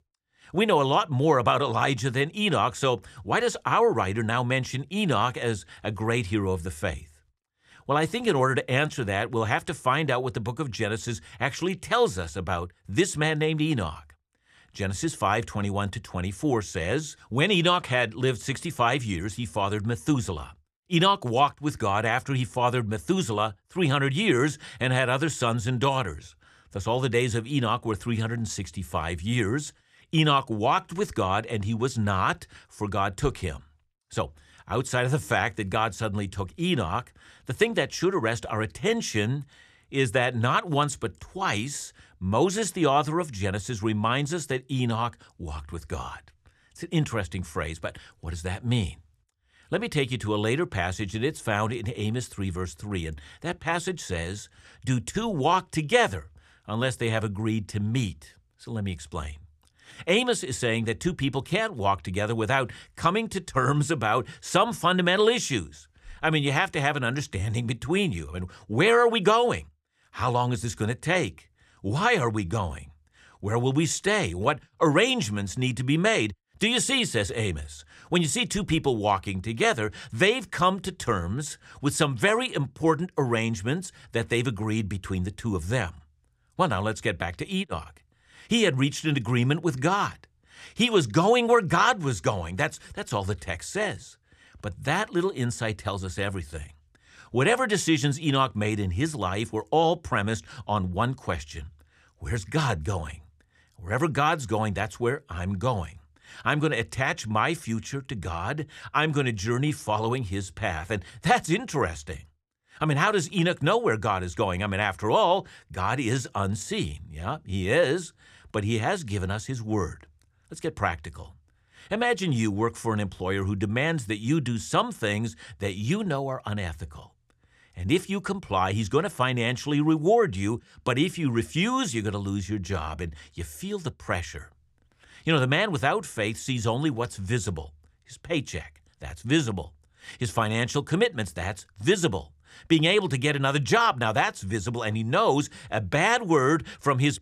We know a lot more about Elijah than Enoch, so why does our writer now mention Enoch as a great hero of the faith? Well, I think in order to answer that, we'll have to find out what the book of Genesis actually tells us about this man named Enoch. Genesis 5, 21 to 24 says, When Enoch had lived 65 years, he fathered Methuselah. Enoch walked with God after he fathered Methuselah 300 years and had other sons and daughters. Thus, all the days of Enoch were 365 years. Enoch walked with God and he was not, for God took him. So, outside of the fact that God suddenly took Enoch, the thing that should arrest our attention is. Is that not once but twice, Moses, the author of Genesis, reminds us that Enoch walked with God? It's an interesting phrase, but what does that mean? Let me take you to a later passage, and it's found in Amos 3, verse 3. And that passage says, Do two walk together unless they have agreed to meet? So let me explain. Amos is saying that two people can't walk together without coming to terms about some fundamental issues. I mean, you have to have an understanding between you. I mean, where are we going? How long is this going to take? Why are we going? Where will we stay? What arrangements need to be made? Do you see, says Amos, when you see two people walking together, they've come to terms with some very important arrangements that they've agreed between the two of them. Well, now let's get back to Enoch. He had reached an agreement with God. He was going where God was going. That's, that's all the text says. But that little insight tells us everything. Whatever decisions Enoch made in his life were all premised on one question Where's God going? Wherever God's going, that's where I'm going. I'm going to attach my future to God. I'm going to journey following His path. And that's interesting. I mean, how does Enoch know where God is going? I mean, after all, God is unseen. Yeah, He is. But He has given us His word. Let's get practical. Imagine you work for an employer who demands that you do some things that you know are unethical. And if you comply he's going to financially reward you but if you refuse you're going to lose your job and you feel the pressure. You know the man without faith sees only what's visible. His paycheck that's visible. His financial commitments that's visible. Being able to get another job now that's visible and he knows a bad word from his